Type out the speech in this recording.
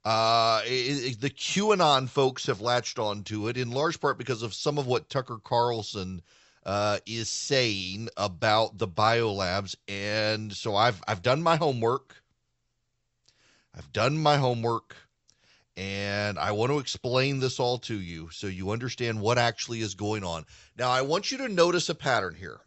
uh it, it, the QAnon folks have latched on to it in large part because of some of what Tucker Carlson uh is saying about the Biolabs and so I've I've done my homework I've done my homework and I want to explain this all to you so you understand what actually is going on now I want you to notice a pattern here